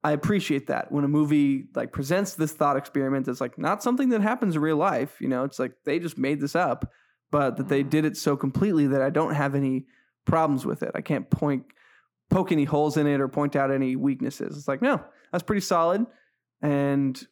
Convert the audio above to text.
I appreciate that when a movie like presents this thought experiment, it's like not something that happens in real life. You know, it's like they just made this up, but that they did it so completely that I don't have any problems with it. I can't point poke any holes in it or point out any weaknesses. It's like, no, that's pretty solid. And